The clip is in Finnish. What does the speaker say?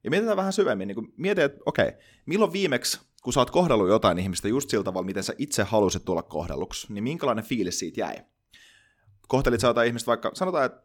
Ja mietitään vähän syvemmin, niin mietit, että okei, okay, milloin viimeksi, kun sä oot kohdellut jotain ihmistä just siltä tavalla, miten sä itse halusit tulla kohdelluksi, niin minkälainen fiilis siitä jäi? Kohtelit sä jotain ihmistä vaikka, sanotaan, että